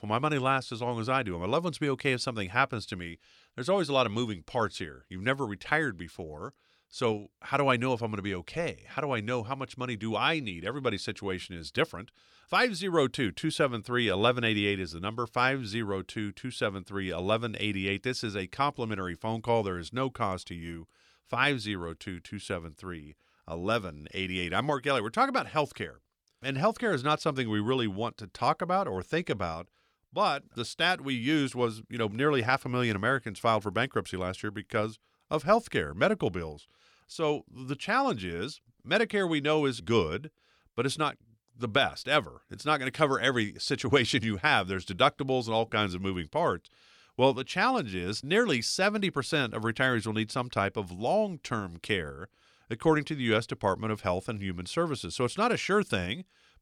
my money last as long as I do? Will my loved ones be okay if something happens to me? There's always a lot of moving parts here. You've never retired before so how do i know if i'm going to be okay? how do i know how much money do i need? everybody's situation is different. 502-273-1188 is the number 502-273-1188. this is a complimentary phone call. there is no cost to you. 502-273-1188. i'm mark Gelly. we're talking about healthcare. and healthcare is not something we really want to talk about or think about. but the stat we used was, you know, nearly half a million americans filed for bankruptcy last year because of healthcare, medical bills. So, the challenge is Medicare we know is good, but it's not the best ever. It's not going to cover every situation you have. There's deductibles and all kinds of moving parts. Well, the challenge is nearly 70% of retirees will need some type of long term care, according to the U.S. Department of Health and Human Services. So, it's not a sure thing,